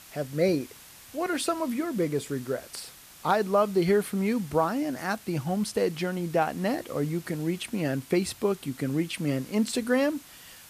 have made. What are some of your biggest regrets? I'd love to hear from you, Brian at the or you can reach me on Facebook, you can reach me on Instagram,